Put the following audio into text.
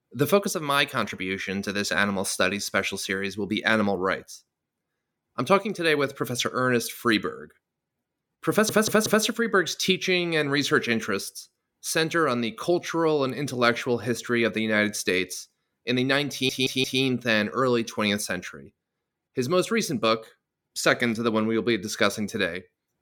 The focus of my contribution to this animal studies special series will be animal rights. I'm talking today with Professor Ernest Freeberg. Professor Freeberg's teaching and research interests center on the cultural and intellectual history of the United States in the 19th and early 20th century. His most recent book, Second to the one we will be discussing today,